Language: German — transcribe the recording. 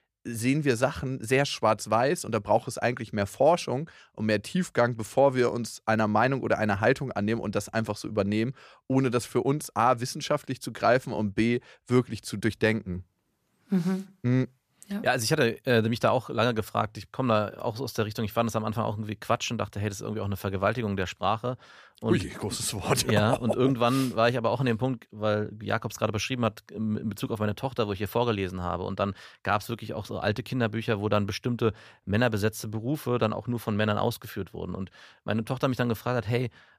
Sehen wir Sachen sehr schwarz-weiß und da braucht es eigentlich mehr Forschung und mehr Tiefgang, bevor wir uns einer Meinung oder einer Haltung annehmen und das einfach so übernehmen, ohne das für uns a. wissenschaftlich zu greifen und b. wirklich zu durchdenken. Mhm. M- ja. ja also ich hatte äh, mich da auch lange gefragt ich komme da auch so aus der richtung ich fand das am anfang auch irgendwie und dachte hey das ist irgendwie auch eine vergewaltigung der sprache richtig großes wort ja. ja und irgendwann war ich aber auch an dem punkt weil jakobs gerade beschrieben hat in bezug auf meine tochter wo ich hier vorgelesen habe und dann gab es wirklich auch so alte kinderbücher wo dann bestimmte männerbesetzte berufe dann auch nur von männern ausgeführt wurden und meine tochter mich dann gefragt hat hey